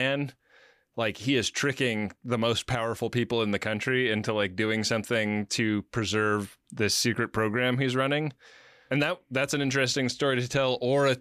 like he is tricking the most powerful people in the country into like doing something to preserve this secret program he's running and that that's an interesting story to tell or it